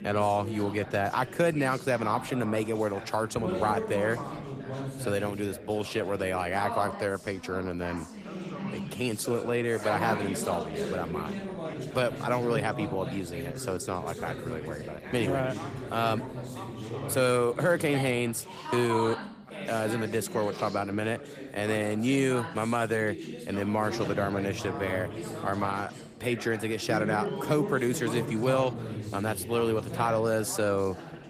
at all, you will get that. I could now because I have an option to make it where it'll charge someone right there, so they don't do this bullshit where they like act like they're a patron and then they cancel it later. But I haven't installed it yet, but I might. But right. I don't really have people abusing it, so it's not like I have to really worry about it. Anyway, right. um, so Hurricane Haines who uh, is in the discord which we'll talk about in a minute and then you my mother and then marshall the dharma initiative bear are my patrons that get shouted out co-producers if you will um, that's literally what the title is so